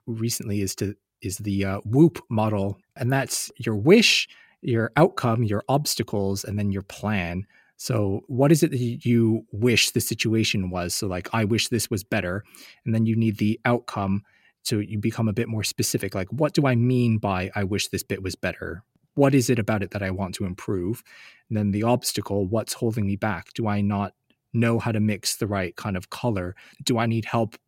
recently is to is the uh, whoop model and that's your wish your outcome your obstacles and then your plan so what is it that you wish the situation was so like i wish this was better and then you need the outcome to so you become a bit more specific like what do i mean by i wish this bit was better what is it about it that I want to improve? And then the obstacle, what's holding me back? Do I not know how to mix the right kind of color? Do I need help